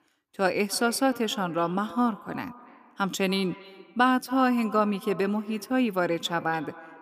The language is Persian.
تا احساساتشان را مهار کنند. همچنین بعدها هنگامی که به محیطهایی وارد شوند